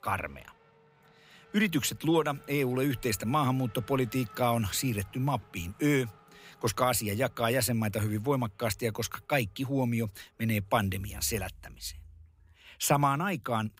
karmea. Yritykset luoda EUlle yhteistä maahanmuuttopolitiikkaa on siirretty mappiin ö, koska asia jakaa jäsenmaita hyvin voimakkaasti ja koska kaikki huomio menee pandemian selättämiseen. Samaan aikaan